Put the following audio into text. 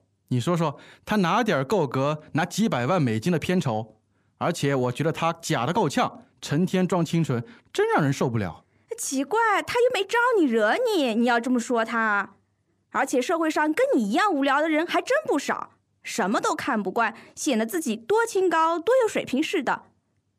。你说说，他哪点够格拿几百万美金的片酬？而且我觉得他假的够呛。成天装清纯，真让人受不了。奇怪，他又没招你惹你，你要这么说他。而且社会上跟你一样无聊的人还真不少，什么都看不惯，显得自己多清高、多有水平似的